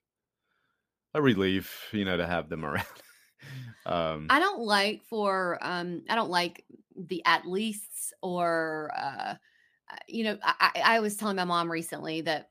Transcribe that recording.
a relief, you know, to have them around. um, I don't like for um, I don't like the at leasts or uh, you know, I I was telling my mom recently that